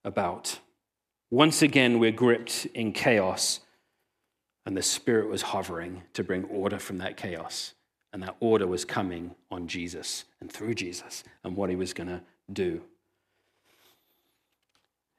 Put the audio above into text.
about once again we're gripped in chaos and the spirit was hovering to bring order from that chaos and that order was coming on jesus and through jesus and what he was going to do